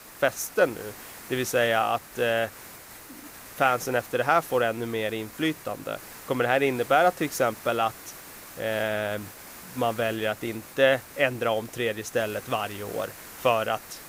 fäste nu. Det vill säga att eh, fansen efter det här får ännu mer inflytande. Kommer det här innebära till exempel att eh, man väljer att inte ändra om tredje stället varje år? För att